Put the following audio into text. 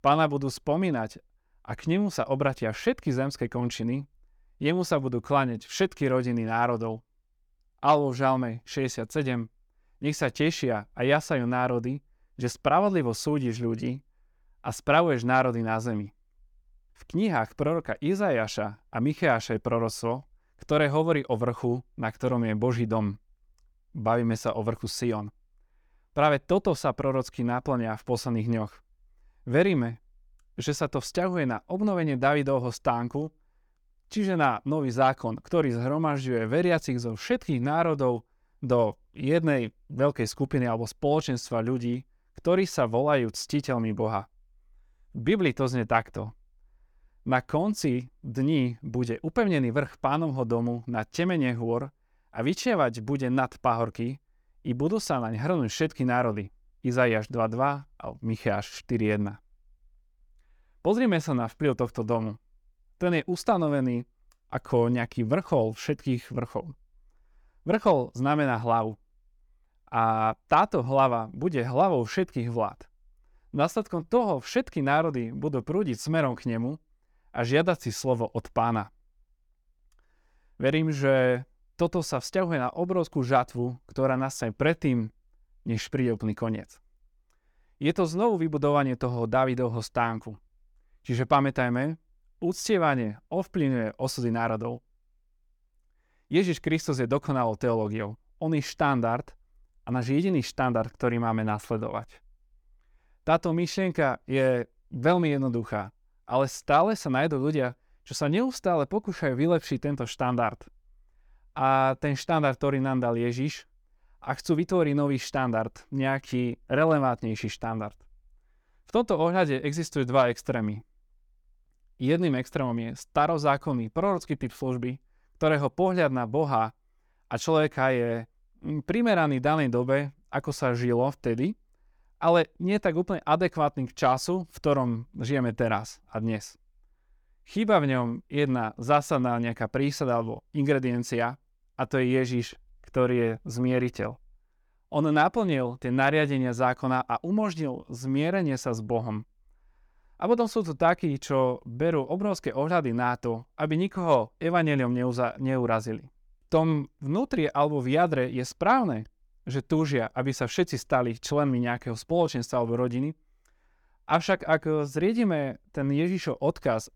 Pána budú spomínať a k nemu sa obratia všetky zemské končiny, jemu sa budú klaneť všetky rodiny národov. Alebo v žalme 67, nech sa tešia a jasajú národy, že spravodlivo súdiš ľudí a spravuješ národy na zemi. V knihách proroka Izajaša a Micheáša je proroslo, ktoré hovorí o vrchu, na ktorom je Boží dom. Bavíme sa o vrchu Sion. Práve toto sa prorocky naplňa v posledných dňoch. Veríme, že sa to vzťahuje na obnovenie Davidovho stánku, čiže na nový zákon, ktorý zhromažďuje veriacich zo všetkých národov do jednej veľkej skupiny alebo spoločenstva ľudí, ktorí sa volajú ctiteľmi Boha. V Biblii to znie takto. Na konci dní bude upevnený vrch pánovho domu na temene hôr a vyčievať bude nad pahorky i budú sa naň hrnúť všetky národy. Izaiáš 2.2 a Micheáš 4.1 Pozrime sa na vplyv tohto domu ten je ustanovený ako nejaký vrchol všetkých vrchov. Vrchol znamená hlavu. A táto hlava bude hlavou všetkých vlád. Následkom toho všetky národy budú prúdiť smerom k nemu a žiadať si slovo od pána. Verím, že toto sa vzťahuje na obrovskú žatvu, ktorá nás aj predtým, než príde úplný koniec. Je to znovu vybudovanie toho Davidovho stánku. Čiže pamätajme, Uctievanie ovplyvňuje osudy národov. Ježiš Kristus je dokonalou teológiou. On je štandard a náš jediný štandard, ktorý máme nasledovať. Táto myšlienka je veľmi jednoduchá, ale stále sa nájdú ľudia, čo sa neustále pokúšajú vylepšiť tento štandard. A ten štandard, ktorý nám dal Ježiš, a chcú vytvoriť nový štandard, nejaký relevantnejší štandard. V tomto ohľade existujú dva extrémy. Jedným extrémom je starozákonný prorocký typ služby, ktorého pohľad na Boha a človeka je primeraný danej dobe, ako sa žilo vtedy, ale nie tak úplne adekvátny k času, v ktorom žijeme teraz a dnes. Chýba v ňom jedna zásadná nejaká prísada alebo ingrediencia a to je Ježiš, ktorý je zmieriteľ. On naplnil tie nariadenia zákona a umožnil zmierenie sa s Bohom. A potom sú to takí, čo berú obrovské ohľady na to, aby nikoho evaneliom neurazili. V tom vnútri alebo v jadre je správne, že túžia, aby sa všetci stali členmi nejakého spoločenstva alebo rodiny. Avšak ak zriedime ten Ježišov odkaz